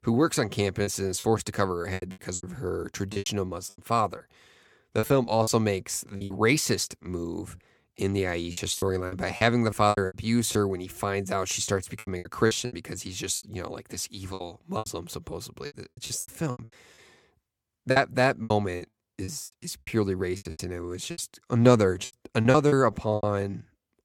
who works on campus and is forced to cover her head because of her traditional muslim father the film also makes the racist move in the aisha storyline by having the father abuse her when he finds out she starts becoming a christian because he's just you know like this evil muslim supposedly it's just the film that that moment is is purely racist and it was just another just another upon